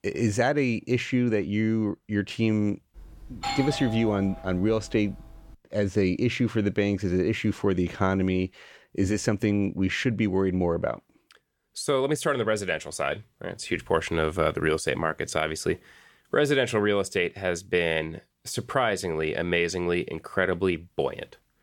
Uh, is that a issue that you your team give us your view on on real estate as a issue for the banks as an issue for the economy? Is this something we should be worried more about? So let me start on the residential side. It's a huge portion of uh, the real estate markets, obviously. Residential real estate has been surprisingly, amazingly, incredibly buoyant